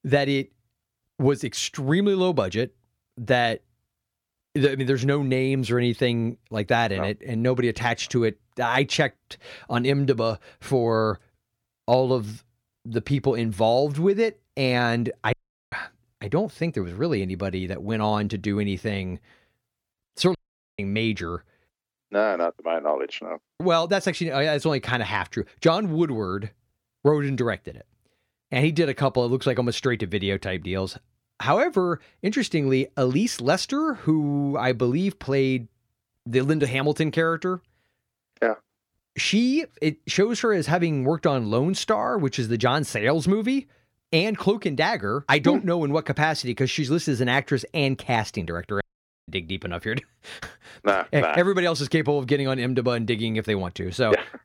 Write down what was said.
that it was extremely low budget. That I mean, there's no names or anything like that in no. it, and nobody attached to it. I checked on IMDb for all of the people involved with it, and I I don't think there was really anybody that went on to do anything. Certainly anything major. No, not to my knowledge, no. Well, that's actually it's only kind of half true. John Woodward wrote and directed it, and he did a couple. It looks like almost straight to video type deals. However, interestingly, Elise Lester, who I believe played the Linda Hamilton character. Yeah. She it shows her as having worked on Lone Star, which is the John Sayles movie, and Cloak and Dagger. I don't know in what capacity because she's listed as an actress and casting director, to dig deep enough here. To... Nah, Everybody nah. else is capable of getting on imdb and digging if they want to. So Yeah.